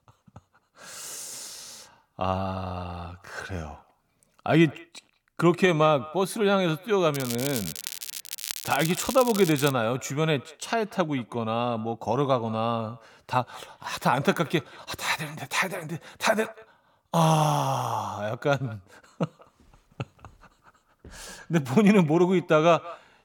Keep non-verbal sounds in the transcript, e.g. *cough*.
*laughs* 아, 그래요. 아, 이게 그렇게 막 버스를 향해서 뛰어가면은 다 이렇게 쳐다보게 되잖아요. 주변에 차에 타고 있거나 뭐 걸어가거나 다다 아, 다 안타깝게 다 아, 되는데, 다 되는데, 다 되는데. 아, 약간... *laughs* 근데 본인은 모르고 있다가